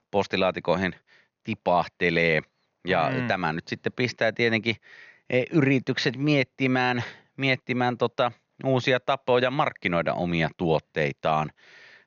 postilaatikoihin tipahtelee. Ja mm. tämä nyt sitten pistää tietenkin e, yritykset miettimään, miettimään tota, uusia tapoja markkinoida omia tuotteitaan.